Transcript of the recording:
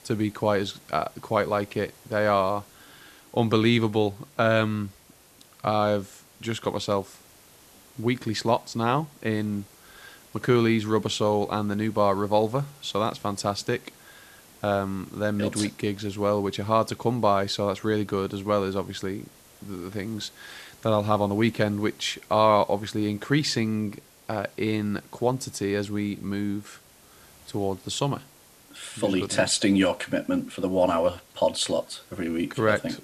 to be quite as uh, quite like it they are unbelievable um, i've just got myself weekly slots now in Coolies, Rubber Soul, and the New Bar Revolver. So that's fantastic. Um, They're midweek gigs as well, which are hard to come by. So that's really good, as well as obviously the, the things that I'll have on the weekend, which are obviously increasing uh, in quantity as we move towards the summer. Fully testing be? your commitment for the one hour pod slot every week, correct?